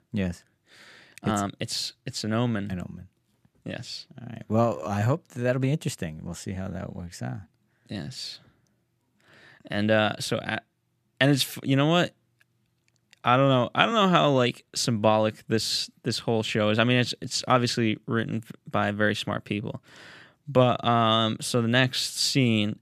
Yes. Um. It's, it's it's an omen. An omen. Yes. All right. Well, I hope that'll be interesting. We'll see how that works. out. Yes. And, uh, so, at, and it's, you know what, I don't know. I don't know how like symbolic this, this whole show is. I mean, it's, it's obviously written by very smart people, but, um, so the next scene